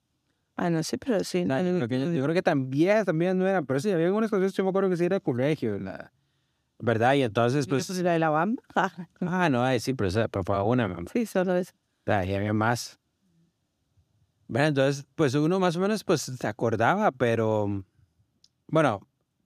Ah, no bueno, sé, sí, pero sí, no. no yo, yo creo que también también no era, pero sí, había algunas cosas, yo me acuerdo que sí era el colegio, ¿no? ¿verdad? Y entonces, pues... ¿Eso es pues, la de la banda? ah, no, ahí, sí, pero, o sea, pero fue una, mamá. Sí, solo eso. Y había más. Bueno, entonces, pues uno más o menos, pues te acordaba, pero... Bueno,